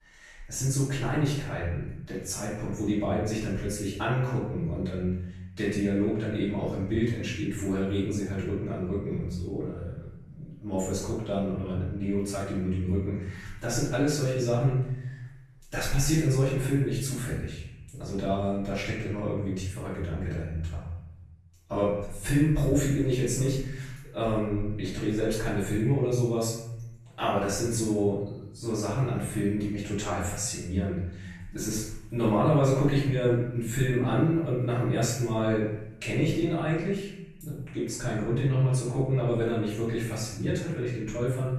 Das sind so Kleinigkeiten. Der Zeitpunkt, wo die beiden sich dann plötzlich angucken und dann der Dialog dann eben auch im Bild entsteht. Vorher reden sie halt Rücken an Rücken und so. Oder Morpheus guckt dann oder Neo zeigt ihm nur den Rücken. Das sind alles solche Sachen. Das passiert in solchen Filmen nicht zufällig. Also da, da steckt immer irgendwie ein tieferer Gedanke dahinter. Aber Filmprofi bin ich jetzt nicht. Ähm, ich drehe selbst keine Filme oder sowas. Aber das sind so so Sachen an Filmen, die mich total faszinieren. Das ist normalerweise gucke ich mir einen Film an und nach dem ersten Mal kenne ich den eigentlich. Dann gibt es keinen Grund, ihn nochmal zu gucken. Aber wenn er mich wirklich fasziniert hat, wenn ich den toll fand,